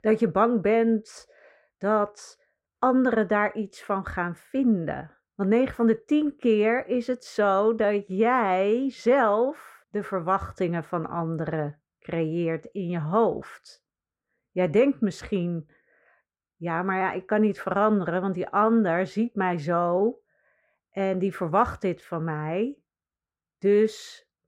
dat je bang bent dat anderen daar iets van gaan vinden? Want 9 van de 10 keer is het zo dat jij zelf de verwachtingen van anderen. Creëert in je hoofd. Jij denkt misschien, ja, maar ja, ik kan niet veranderen, want die ander ziet mij zo en die verwacht dit van mij. Dus